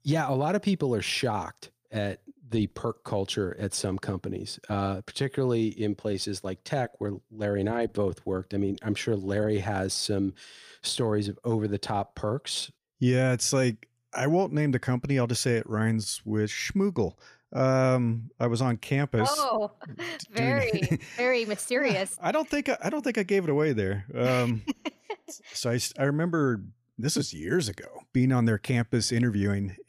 yeah a lot of people are shocked at the perk culture at some companies uh, particularly in places like tech where larry and i both worked i mean i'm sure larry has some stories of over the top perks yeah, it's like I won't name the company. I'll just say it rhymes with schmoogle. Um, I was on campus. Oh, very, doing, very mysterious. I don't think I don't think I gave it away there. Um, so I, I remember this was years ago, being on their campus interviewing,